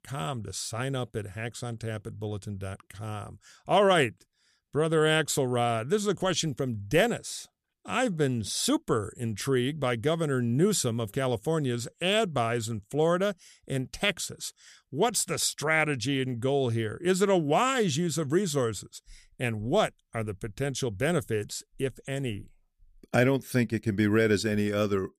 to sign up at hacksontap at bulletin.com. All right, Brother Axelrod, this is a question from Dennis. I've been super intrigued by Governor Newsom of California's ad buys in Florida and Texas. What's the strategy and goal here? Is it a wise use of resources, and what are the potential benefits, if any? I don't think it can be read as any other